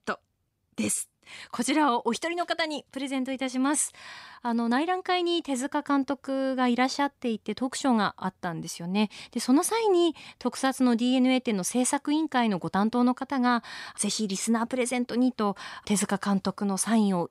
トですこちらをお一人の方にプレゼントいたしますあの、内覧会に手塚監督がいらっしゃっていて、トークショーがあったんですよね。で、その際に、特撮の DNA 店の制作委員会のご担当の方が、ぜひリスナープレゼントにと、手塚監督のサインを